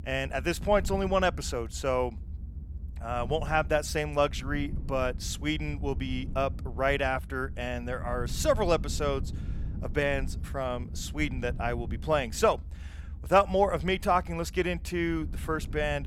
And at this point, it's only one episode. So, uh, won't have that same luxury, but Sweden will be up right after, and there are several episodes of bands from Sweden that I will be playing. So, without more of me talking, let's get into the first band